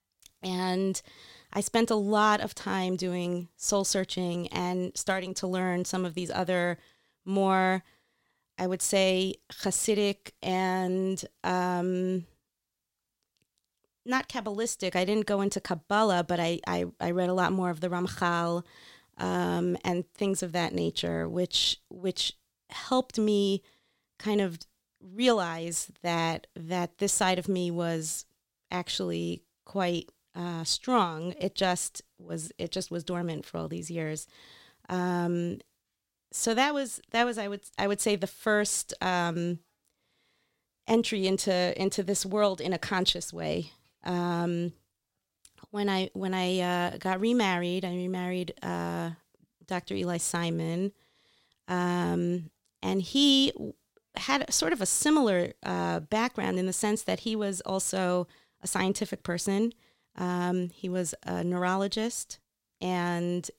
and I spent a lot of time doing soul searching and starting to learn some of these other, more, I would say, Hasidic and. Um, not Kabbalistic, I didn't go into Kabbalah, but I, I, I read a lot more of the Ramchal um, and things of that nature, which, which helped me kind of realize that, that this side of me was actually quite uh, strong. It just, was, it just was dormant for all these years. Um, so that was, that was I, would, I would say, the first um, entry into, into this world in a conscious way. Um when I when I uh, got remarried, I remarried uh, Dr. Eli Simon. Um, and he had sort of a similar uh, background in the sense that he was also a scientific person. Um, he was a neurologist and